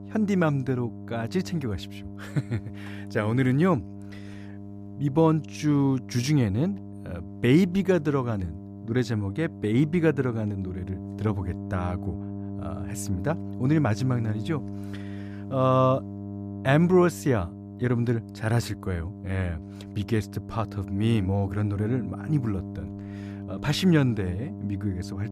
현디맘 대로까지 챙겨 가십시오. 자, 오늘은요. 이번 주 주중에는 어, 베이비가 들어가는 노래 제목에 베이비가 들어가는 노래를 들어보겠다고 어, 했습니다. 오늘이 마지막 날이죠. 앰브로시아, 어, 여러분들 잘 아실 거예요. 예, Biggest Part of Me, 뭐 그런 노래를 많이 불렀던 어, 80년대 미국에서